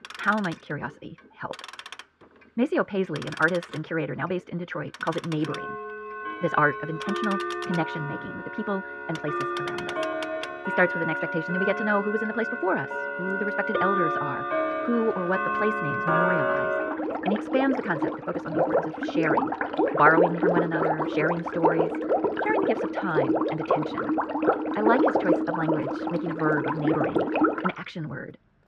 how might curiosity help? Maceo Paisley, an artist and curator now based in Detroit, calls it neighboring this art of intentional connection making with the people. And places around us. He starts with an expectation that we get to know who was in the place before us, who the respected elders are, who or what the place names memorialize. And he expands the concept to focus on the importance of sharing, borrowing from one another, sharing stories, sharing the gifts of time and attention. I like his choice of language, making a verb of neighboring an action word.